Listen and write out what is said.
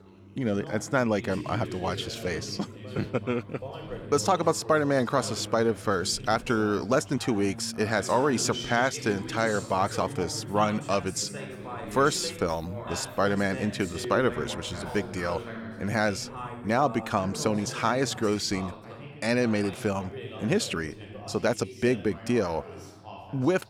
you know it's not like I'm, I have to watch his face. Let's talk about Spider Man: Cross the Spider first. After less than two weeks, it has already surpassed the entire box office run of its. First film, the Spider-Man into the Spider-Verse, which is a big deal, and has now become Sony's highest-grossing animated film in history. So that's a big, big deal. With